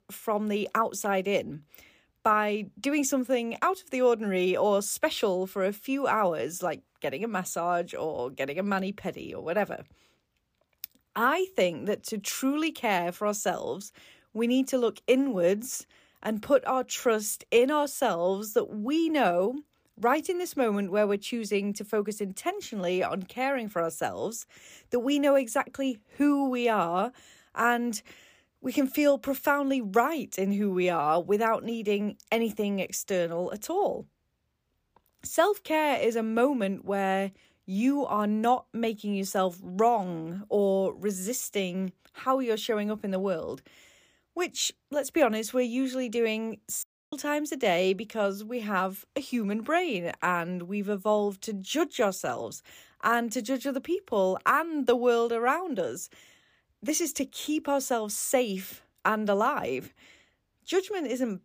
from the outside in by doing something out of the ordinary or special for a few hours, like getting a massage or getting a mani petty or whatever. I think that to truly care for ourselves, we need to look inwards and put our trust in ourselves that we know, right in this moment where we're choosing to focus intentionally on caring for ourselves, that we know exactly who we are and we can feel profoundly right in who we are without needing anything external at all. Self care is a moment where. You are not making yourself wrong or resisting how you're showing up in the world. Which, let's be honest, we're usually doing several times a day because we have a human brain and we've evolved to judge ourselves and to judge other people and the world around us. This is to keep ourselves safe and alive. Judgment isn't